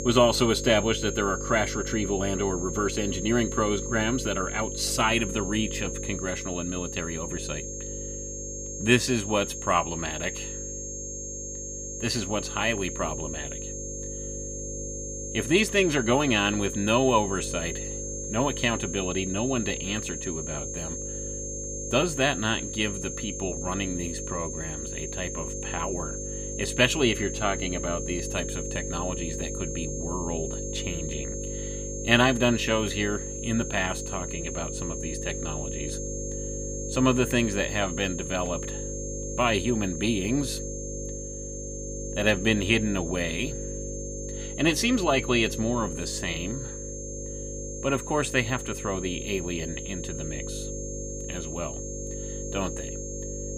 was also established that there are crash retrieval and or reverse engineering programs that are outside of the reach of congressional and military oversight. This is what's problematic. This is what's highly problematic. If these things are going on with no oversight, no accountability, no one to answer to about them, does that not give the people running these programs a type of power Especially if you're talking about these types of technologies that could be world changing. And I've done shows here in the past talking about some of these technologies. Some of the things that have been developed by human beings that have been hidden away. And it seems likely it's more of the same. But of course, they have to throw the alien into the mix as well, don't they?